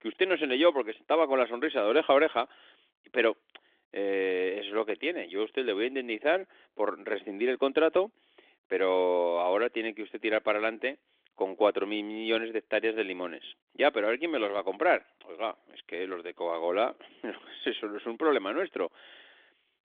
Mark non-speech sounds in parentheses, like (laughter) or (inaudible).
que usted no se leyó porque estaba con la sonrisa de oreja a oreja, pero eh, eso es lo que tiene, yo a usted le voy a indemnizar por rescindir el contrato, pero ahora tiene que usted tirar para adelante. Con 4000 millones de hectáreas de limones. Ya, pero a ver quién me los va a comprar. Oiga, es que los de Coca-Cola, (laughs) eso no es un problema nuestro.